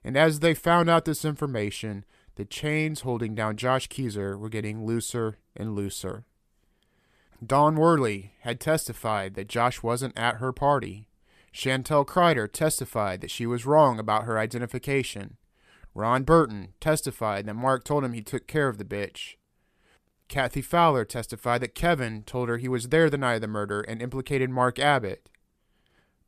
and as they found out this information the chains holding down josh keezer were getting looser and looser don worley had testified that josh wasn't at her party. Chantelle Crider testified that she was wrong about her identification. Ron Burton testified that Mark told him he took care of the bitch. Kathy Fowler testified that Kevin told her he was there the night of the murder and implicated Mark Abbott.